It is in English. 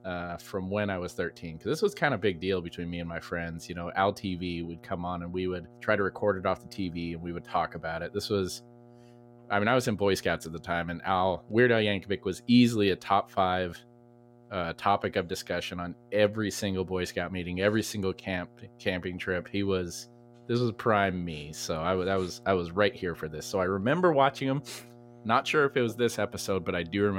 uh, from when I was 13, because this was kind of a big deal between me and my friends. You know, Al TV would come on, and we would try to record it off the TV, and we would talk about it. This was, I mean, I was in Boy Scouts at the time, and Al Weird Al Yankovic was easily a top five uh, topic of discussion on every single Boy Scout meeting, every single camp camping trip. He was. This was prime me, so I, I was. I was right here for this. So I remember watching him. Not sure if it was this episode, but I do